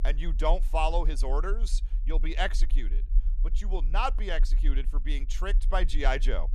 and you don't follow his orders, you'll be executed. But you will not be executed for being tricked by GI Joe.